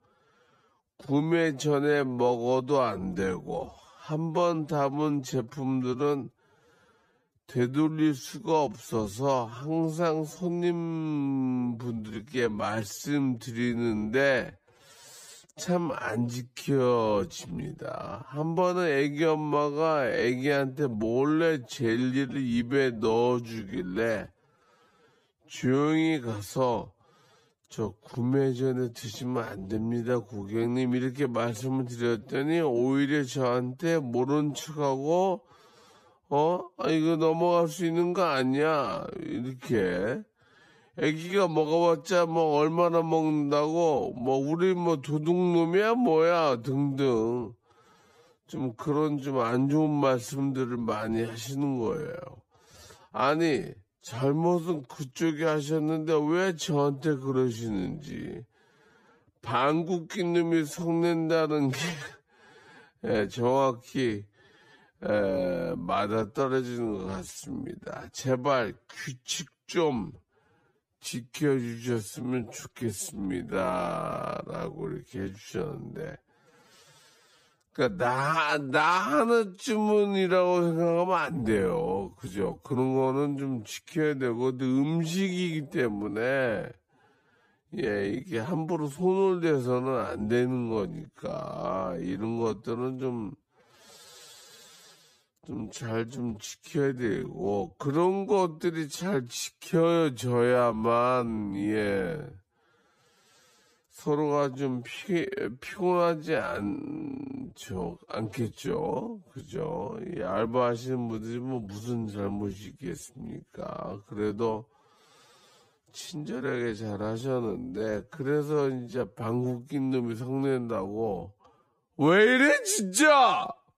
구매 전에 먹어도 안 되고 한번 담은 제품들은 되돌릴 수가 없어서 항상 손님 분들께 말씀드리는데 참안 지켜집니다. 한번은 애기 엄마가 애기한테 몰래 젤리를 입에 넣어주길래 조용히 가서 저 구매 전에 드시면 안 됩니다, 고객님. 이렇게 말씀을 드렸더니 오히려 저한테 모른 척하고, 어? 아, 이거 넘어갈 수 있는 거 아니야. 이렇게. 애기가 먹어봤자 뭐 얼마나 먹는다고. 뭐 우리 뭐 도둑놈이야? 뭐야? 등등. 좀 그런 좀안 좋은 말씀들을 많이 하시는 거예요. 아니, 잘못은 그쪽에 하셨는데 왜 저한테 그러시는지. 방국기 놈이 성낸다는 게, 정확히, 에, 맞아 떨어지는 것 같습니다. 제발 규칙 좀 지켜주셨으면 좋겠습니다. 라고 이렇게 해주셨는데. 그니까, 나, 나 하나쯤은 이라고 생각하면 안 돼요. 그죠? 그런 거는 좀 지켜야 되고, 음식이기 때문에, 예, 이게 함부로 손을 대서는 안 되는 거니까, 이런 것들은 좀, 좀잘좀 좀 지켜야 되고, 그런 것들이 잘 지켜져야만, 예, 서로가 좀 피, 피곤하지 않, 죠 않겠죠? 그죠? 알바하시는 분들이 뭐 무슨 잘못이 있겠습니까? 그래도, 친절하게 잘 하셨는데, 그래서 이제 방구 낀 놈이 성낸다고, 왜 이래, 진짜?